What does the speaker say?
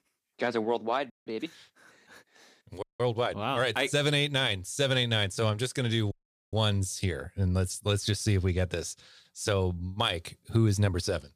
guys are worldwide baby worldwide wow. all right I, seven eight nine seven eight nine so i'm just gonna do ones here and let's let's just see if we get this so mike who is number seven